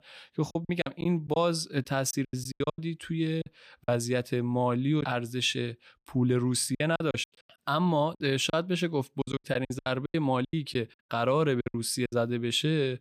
که خب میگم این باز تاثیر زیادی توی وضعیت مالی و ارزش پول روسیه نداشت اما شاید بشه گفت بزرگترین ضربه مالی که قراره به روسیه زده بشه